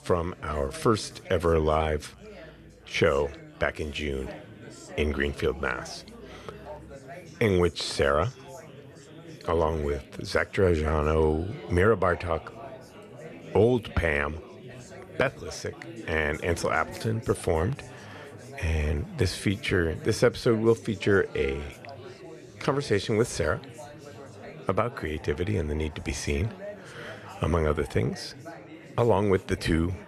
from our first ever live show back in June in Greenfield, Mass., in which Sarah, along with Zach Drajano, Mira Bartok, Old Pam, Beth Lissick, and Ansel Appleton performed and this feature this episode will feature a conversation with sarah about creativity and the need to be seen among other things along with the two